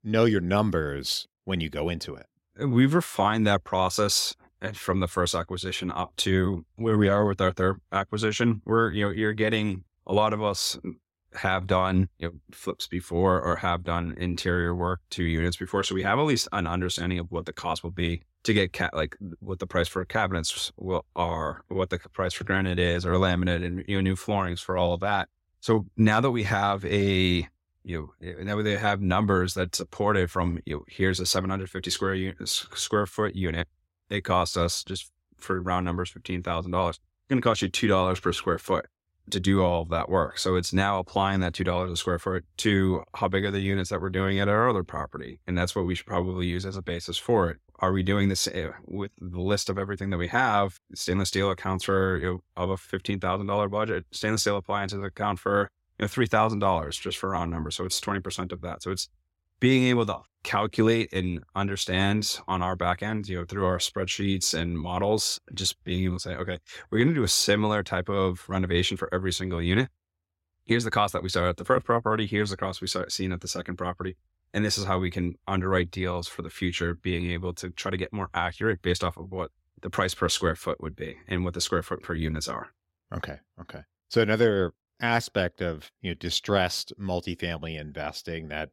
know your numbers when you go into it? We've refined that process. And from the first acquisition up to where we are with our third acquisition we you know, you're getting a lot of us have done you know, flips before or have done interior work to units before so we have at least an understanding of what the cost will be to get ca- like what the price for cabinets will are what the price for granite is or laminate and you know, new floorings for all of that so now that we have a you know that have numbers that support it from you know, here's a 750 square un- square foot unit it costs us just for round numbers, $15,000. It's going to cost you $2 per square foot to do all of that work. So it's now applying that $2 a square foot to how big are the units that we're doing at our other property. And that's what we should probably use as a basis for it. Are we doing this with the list of everything that we have? Stainless steel accounts for you know, of a $15,000 budget. Stainless steel appliances account for you know, $3,000 just for round numbers. So it's 20% of that. So it's being able to calculate and understand on our back end, you know, through our spreadsheets and models, just being able to say, okay, we're gonna do a similar type of renovation for every single unit. Here's the cost that we saw at the first property, here's the cost we start seen at the second property, and this is how we can underwrite deals for the future, being able to try to get more accurate based off of what the price per square foot would be and what the square foot per units are. Okay. Okay. So another aspect of you know, distressed multifamily investing that